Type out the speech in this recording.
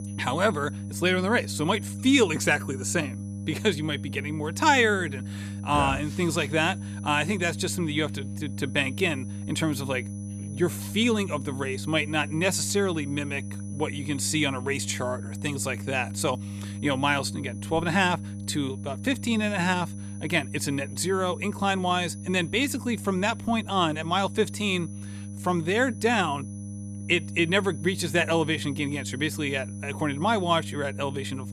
However, it's later in the race, so it might feel exactly the same because you might be getting more tired and uh, yeah. and things like that. Uh, I think that's just something that you have to, to, to bank in in terms of like your feeling of the race might not necessarily mimic what you can see on a race chart or things like that. So, you know, miles again, 12 and a half to about 15 and a half. Again, it's a net zero incline wise. And then basically from that point on at mile 15, from there down, it, it never reaches that elevation again. So you're basically at, according to my watch, you're at elevation of